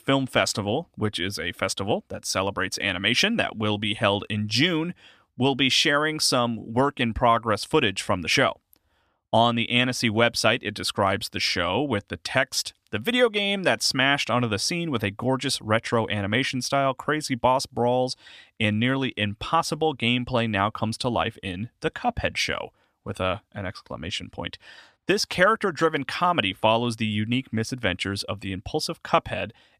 Film Festival, which is a festival that celebrates animation that will be held in June, will be sharing some work in progress footage from the show. On the Annecy website, it describes the show with the text, the video game that smashed onto the scene with a gorgeous retro animation style, crazy boss brawls, and nearly impossible gameplay now comes to life in the Cuphead show. With a, an exclamation point. This character driven comedy follows the unique misadventures of the impulsive Cuphead